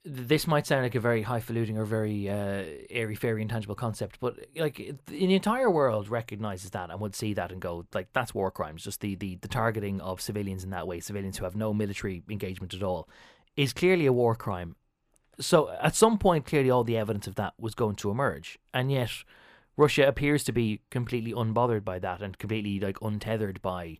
This might sound like a very highfalutin or very uh, airy-fairy intangible concept, but like, in the entire world recognises that and would see that and go, like, that's war crimes. Just the, the, the targeting of civilians in that way, civilians who have no military engagement at all, is clearly a war crime. So at some point, clearly all the evidence of that was going to emerge. And yet Russia appears to be completely unbothered by that and completely like untethered by